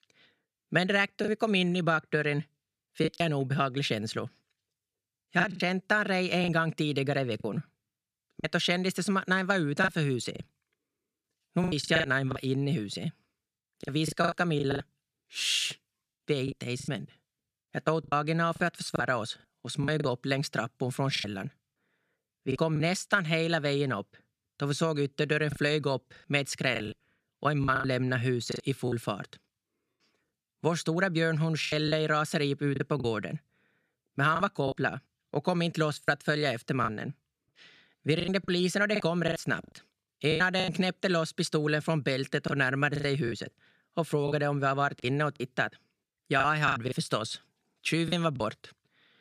Men direkt när vi kom in i bakdörren fick jag en obehaglig känsla. Jag hade känt den en gång tidigare i veckan. Men då kändes det som att någon var utanför huset. Nu visste jag att nej var inne i huset. Jag viskade åt Camilla. Shh, Vi är inte Jag tog tag i för att försvara oss och smög upp längs trappan från källaren. Vi kom nästan hela vägen upp då vi såg ytterdörren flög upp med ett skräll och en man lämnade huset i full fart. Vår stora björnhund skällde i raseri på ute på gården. Men han var kopplad och kom inte loss för att följa efter mannen. Vi ringde polisen och det kom rätt snabbt. En av dem knäppte loss pistolen från bältet och närmade sig huset och frågade om vi hade varit inne och tittat. Ja, det hade vi förstås. Tjuven var bort.